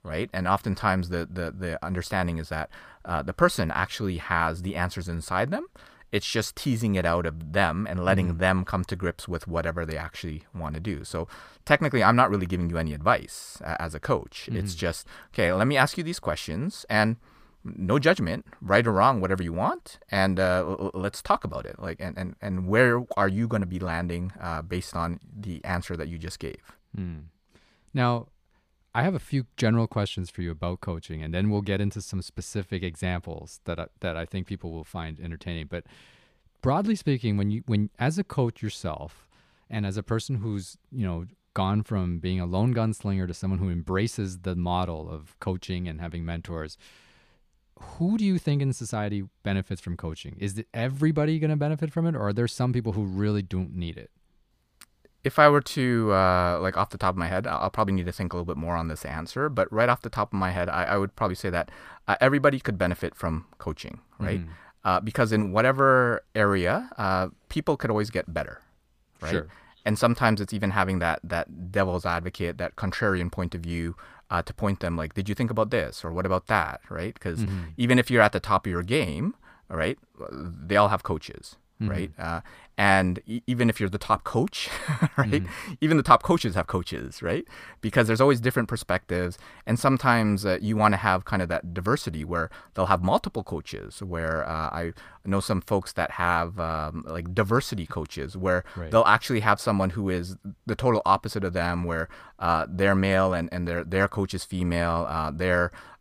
right? And oftentimes the the, the understanding is that uh, the person actually has the answers inside them. It's just teasing it out of them and letting mm-hmm. them come to grips with whatever they actually want to do. So technically, I'm not really giving you any advice a, as a coach. Mm-hmm. It's just okay. Let me ask you these questions and. No judgment, right or wrong, whatever you want, and uh, l- l- let's talk about it. Like, and, and, and where are you going to be landing uh, based on the answer that you just gave? Mm. Now, I have a few general questions for you about coaching, and then we'll get into some specific examples that I, that I think people will find entertaining. But broadly speaking, when you when as a coach yourself, and as a person who's you know gone from being a lone gunslinger to someone who embraces the model of coaching and having mentors. Who do you think in society benefits from coaching? Is it everybody gonna benefit from it? or are there some people who really don't need it? If I were to uh, like off the top of my head, I'll probably need to think a little bit more on this answer, but right off the top of my head, I, I would probably say that uh, everybody could benefit from coaching, right? Mm. Uh, because in whatever area, uh, people could always get better, right sure. And sometimes it's even having that that devil's advocate, that contrarian point of view. Uh, to point them, like, did you think about this or what about that? Right. Because mm-hmm. even if you're at the top of your game, all right, they all have coaches. Right. Mm-hmm. Uh, and e- even if you're the top coach, right, mm-hmm. even the top coaches have coaches, right? Because there's always different perspectives. And sometimes uh, you want to have kind of that diversity where they'll have multiple coaches where uh, I know some folks that have um, like diversity coaches where right. they'll actually have someone who is the total opposite of them, where uh, they're male and, and their, their coach is female. Uh, they're